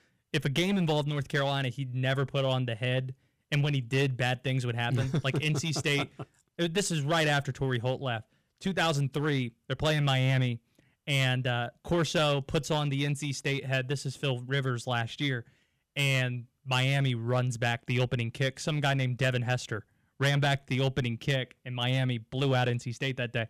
if a game involved North Carolina, he'd never put on the head. And when he did, bad things would happen. Like NC State, this is right after Torrey Holt left. 2003, they're playing Miami, and uh, Corso puts on the NC State head. This is Phil Rivers last year, and Miami runs back the opening kick. Some guy named Devin Hester ran back the opening kick, and Miami blew out NC State that day.